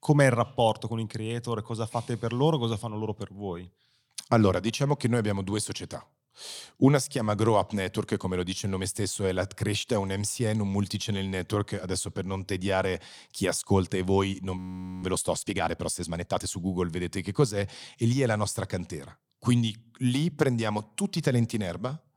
com'è il rapporto con i creator cosa fate per loro cosa fanno loro per voi? Allora, diciamo che noi abbiamo due società. Una si chiama Grow Up Network, come lo dice il nome stesso, è la crescita, un MCN, un multi-channel network. Adesso per non tediare chi ascolta e voi, non ve lo sto a spiegare, però se smanettate su Google vedete che cos'è. E lì è la nostra cantera. Quindi lì prendiamo tutti i talenti in erba,